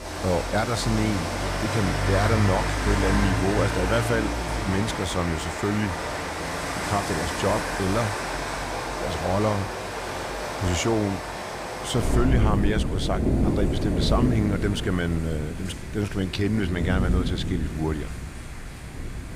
mm. og er der sådan en? Ja, det, kan, det er der nok på et eller andet niveau, altså, der er i hvert fald mennesker, som jo selvfølgelig i kraft af deres job, eller deres roller, position, selvfølgelig har mere skulle jeg have sagt end andre i bestemte sammenhænge, og dem skal, man, øh, dem, skal, dem skal man kende, hvis man gerne vil have noget til at ske lidt hurtigere.